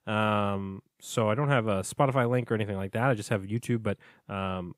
Um, so I don't have a Spotify link or anything like that. I just have YouTube, but um,